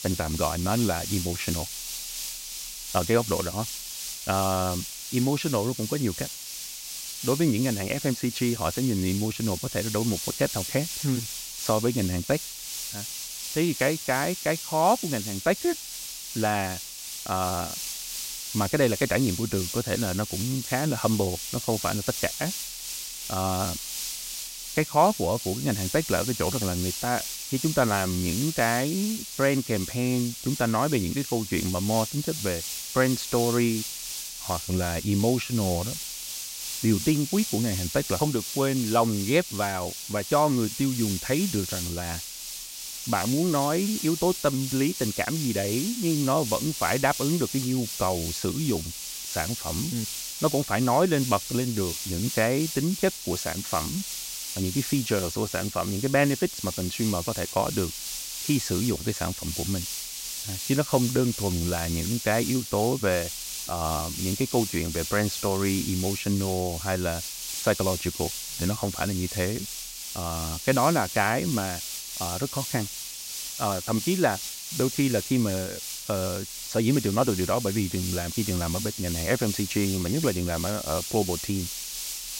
mình tạm gọi nó là emotional ở cái góc độ đó. Uh, emotional nó cũng có nhiều cách đối với những ngành hàng FMCG họ sẽ nhìn emotional có thể đối với một cách nào khác ừ. so với ngành hàng tech. Thế thì cái cái cái khó của ngành hàng tech là uh, mà cái đây là cái trải nghiệm của trường có thể là nó cũng khá là humble nó không phải là tất cả uh, cái khó của của cái ngành hàng tech là ở cái chỗ rằng là người ta khi chúng ta làm những cái brand campaign chúng ta nói về những cái câu chuyện mà mô tính chất về brand story hoặc là emotional đó Điều tiên quyết của ngành hành tích là không được quên lòng ghép vào và cho người tiêu dùng thấy được rằng là bạn muốn nói yếu tố tâm lý, tình cảm gì đấy nhưng nó vẫn phải đáp ứng được cái nhu cầu sử dụng sản phẩm. Ừ. Nó cũng phải nói lên, bật lên được những cái tính chất của sản phẩm và những cái features của sản phẩm, những cái benefits mà consumer có thể có được khi sử dụng cái sản phẩm của mình. À, chứ nó không đơn thuần là những cái yếu tố về Uh, những cái câu chuyện về brand story emotional hay là psychological thì nó không phải là như thế uh, cái đó là cái mà uh, rất khó khăn uh, thậm chí là đôi khi là khi mà uh, sở dĩ mà trường nói được điều đó bởi vì trường làm, khi trường làm ở bên ngành hàng FMCG mà nhất là trường làm ở, ở Global Team